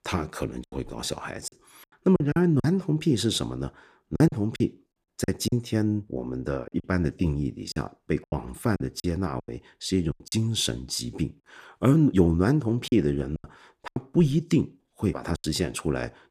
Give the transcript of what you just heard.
他可能就会搞小孩子。那么，然而，男同癖是什么呢？男同癖。在今天我们的一般的定义底下，被广泛的接纳为是一种精神疾病，而有男童癖的人呢，他不一定会把它实现出来